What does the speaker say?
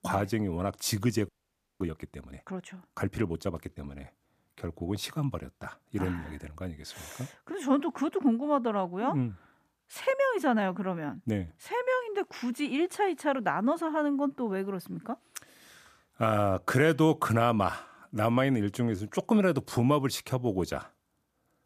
과정이 네. 워낙 지그재그였기 때문에 그렇죠. 갈피를 못 잡았기 때문에 결국은 시간 버렸다 이런 얘기 아. 되는 거 아니겠습니까? 그데 저는 그것도 궁금하더라고요. 음. 세 명이잖아요, 그러면. 네. 세 명인데 굳이 1차, 2차로 나눠서 하는 건또왜 그렇습니까? 아, 그래도 그나마 남아 있는 일종에서 조금이라도 붐업을 시켜 보고자